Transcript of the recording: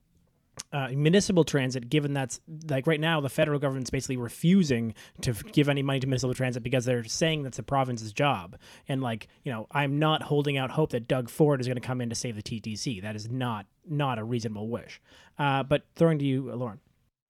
Uh, municipal transit. Given that's like right now, the federal government's basically refusing to give any money to municipal transit because they're saying that's the province's job. And like, you know, I'm not holding out hope that Doug Ford is going to come in to save the TTC. That is not not a reasonable wish. Uh, but throwing to you, Lauren.